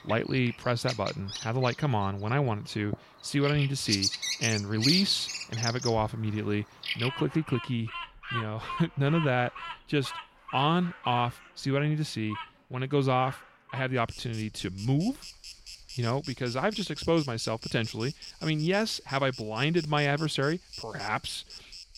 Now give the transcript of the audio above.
lightly press that button have the light come on when i want it to see what i need to see and release and have it go off immediately no clicky clicky you know none of that just on off see what i need to see when it goes off i have the opportunity to move you know because i've just exposed myself potentially i mean yes have i blinded my adversary perhaps